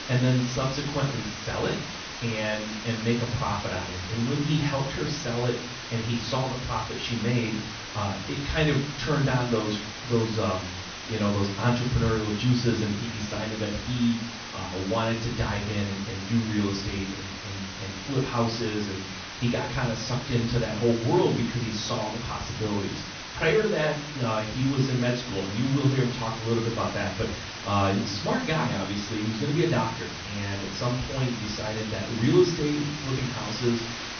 and then subsequently sell it and and make a profit on it and when he helped her sell it and he saw the profit she made, uh, it kind of turned on those those um you know, those entrepreneurial juices and he decided that he uh, wanted to dive in and, and do real estate and, and and flip houses and he got kind of sucked into that whole world because he saw the possibilities. Prior to that, uh, he was in med school and you will hear him talk a little bit about that. But uh smart guy, obviously. He was gonna be a doctor and at some point decided that real estate and flipping houses